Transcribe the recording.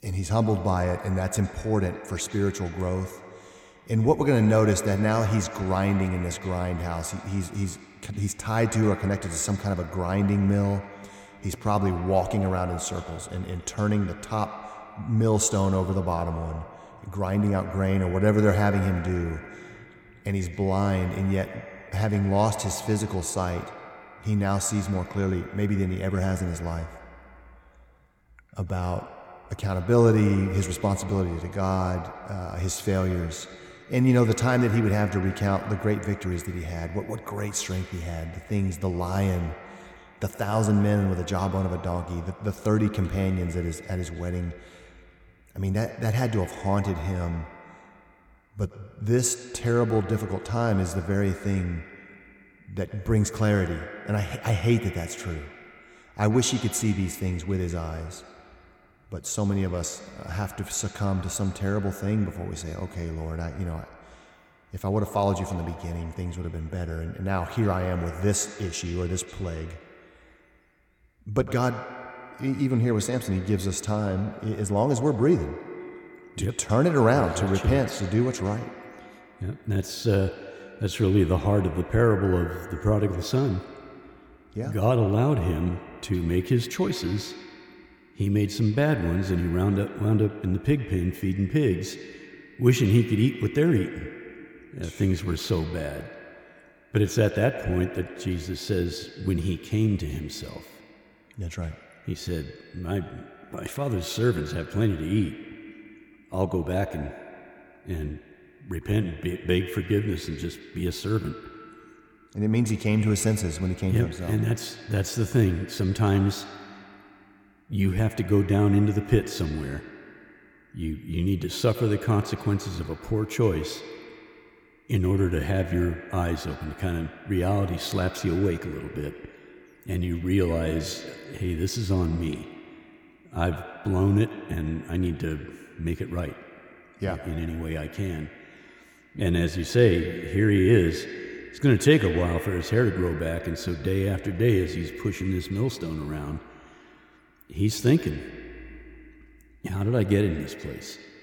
and he's humbled by it. And that's important for spiritual growth. And what we're going to notice that now he's grinding in this grind house. He, he's he's he's tied to or connected to some kind of a grinding mill. He's probably walking around in circles and, and turning the top millstone over the bottom one, grinding out grain or whatever they're having him do. and he's blind and yet, having lost his physical sight, he now sees more clearly, maybe than he ever has in his life about accountability, his responsibility to God, uh, his failures. And you know, the time that he would have to recount the great victories that he had, what what great strength he had, the things the lion, the thousand men with a jawbone of a donkey, the the thirty companions at his at his wedding. I mean that, that had to have haunted him but this terrible difficult time is the very thing that brings clarity and I I hate that that's true I wish he could see these things with his eyes but so many of us have to succumb to some terrible thing before we say okay lord I you know I, if I would have followed you from the beginning things would have been better and, and now here I am with this issue or this plague but god even here with Samson he gives us time as long as we're breathing to yep. turn it around to repent chance. to do what's right. yeah that's uh, that's really the heart of the parable of the prodigal son. yeah God allowed him to make his choices. He made some bad ones and he wound up wound up in the pig pen feeding pigs, wishing he could eat what they're eating. Uh, things were so bad. but it's at that point that Jesus says when he came to himself, that's right. He said, my, "My father's servants have plenty to eat. I'll go back and and repent, and beg forgiveness, and just be a servant." And it means he came to his senses when he came yep. to himself. And that's that's the thing. Sometimes you have to go down into the pit somewhere. You you need to suffer the consequences of a poor choice, in order to have your eyes open. To kind of reality slaps you awake a little bit. And you realize, hey, this is on me. I've blown it, and I need to make it right, yeah, in any way I can. And as you say, here he is. It's going to take a while for his hair to grow back, and so day after day, as he's pushing this millstone around, he's thinking, "How did I get in this place?